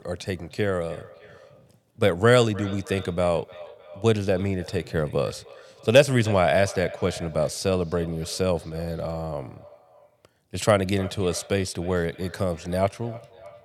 are taken care of. But rarely do we think about what does that mean to take care of us. So that's the reason why I asked that question about celebrating yourself, man. Um, just trying to get into a space to where it, it comes natural